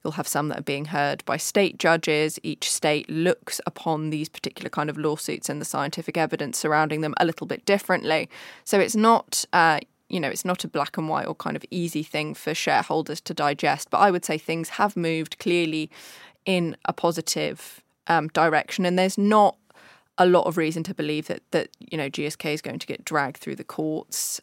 you'll have some that are being heard by state judges each state looks upon these particular kind of lawsuits and the scientific evidence surrounding them a little bit differently so it's not uh, you know it's not a black and white or kind of easy thing for shareholders to digest but i would say things have moved clearly in a positive um, direction and there's not a lot of reason to believe that that you know GSK is going to get dragged through the courts